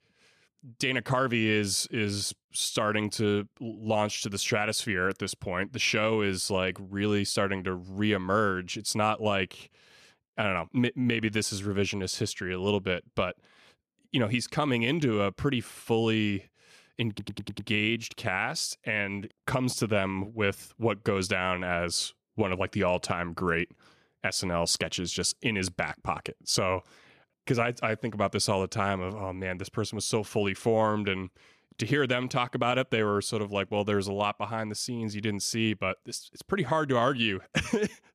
Dana Carvey is is starting to launch to the stratosphere at this point. The show is like really starting to reemerge. It's not like I don't know, m- maybe this is revisionist history a little bit, but you know, he's coming into a pretty fully engaged cast and comes to them with what goes down as one of like the all-time great SNL sketches just in his back pocket. So because I, I think about this all the time of oh man, this person was so fully formed. And to hear them talk about it, they were sort of like, well, there's a lot behind the scenes you didn't see, but this, it's pretty hard to argue